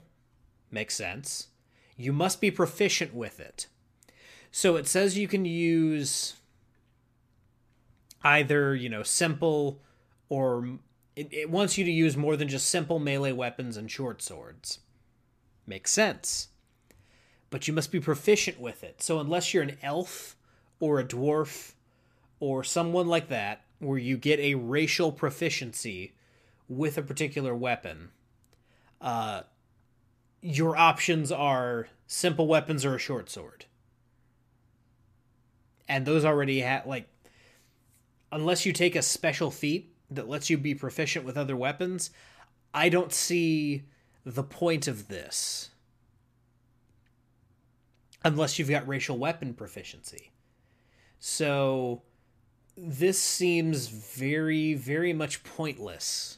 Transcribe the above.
makes sense you must be proficient with it so it says you can use either you know simple or it, it wants you to use more than just simple melee weapons and short swords makes sense but you must be proficient with it. So, unless you're an elf or a dwarf or someone like that, where you get a racial proficiency with a particular weapon, uh, your options are simple weapons or a short sword. And those already have, like, unless you take a special feat that lets you be proficient with other weapons, I don't see the point of this unless you've got racial weapon proficiency so this seems very very much pointless